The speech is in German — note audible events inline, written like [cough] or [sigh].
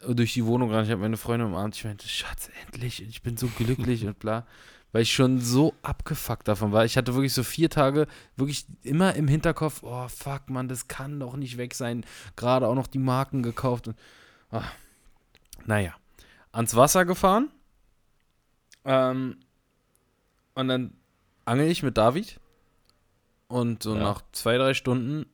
durch die Wohnung ran, ich habe meine Freunde umarmt, ich meinte, Schatz, endlich, ich bin so glücklich [laughs] und bla weil ich schon so abgefuckt davon war. Ich hatte wirklich so vier Tage wirklich immer im Hinterkopf, oh fuck man, das kann doch nicht weg sein. Gerade auch noch die Marken gekauft. Und, naja, ans Wasser gefahren. Ähm, und dann angel ich mit David und so ja. nach zwei, drei Stunden,